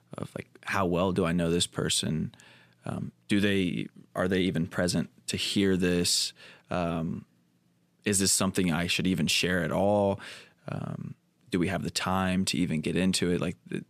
of like, how well do I know this person? Um, do they are they even present to hear this? Um, is this something I should even share at all? Um, do we have the time to even get into it? Like,